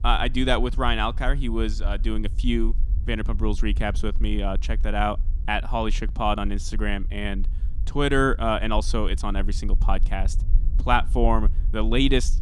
I do that with Ryan Alkire. He was uh, doing a few Vanderpump Rules recaps with me. Uh, check that out at Holly Shook Pod on Instagram and Twitter, uh, and also it's on every single podcast platform. The latest